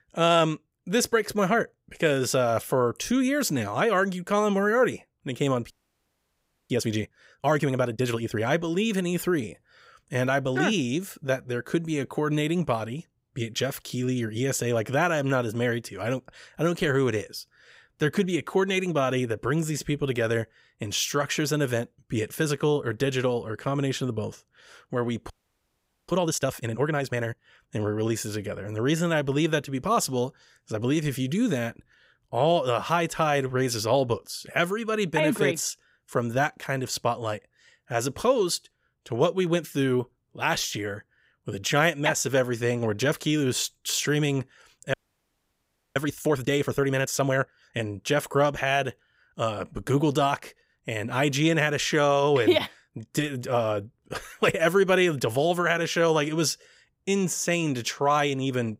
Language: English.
Um, this breaks my heart because uh, for two years now I argued Colin Moriarty and he came on PSVG, arguing about a digital E3. I believe in E3, and I believe huh. that there could be a coordinating body, be it Jeff Keely or ESA, like that. I'm not as married to. I don't. I don't care who it is. There could be a coordinating body that brings these people together and structures an event, be it physical or digital or a combination of the both, where we put all this stuff in an organized manner and we release it together. And the reason I believe that to be possible is I believe if you do that, all the high tide raises all boats. Everybody benefits from that kind of spotlight, as opposed to what we went through last year with a giant mess of everything where Jeff keeler was streaming every fourth day for 30 minutes somewhere. And Jeff Grubb had uh, a Google Doc, and IGN had a show, and yeah. did, uh, like everybody, Devolver had a show. Like It was insane to try and even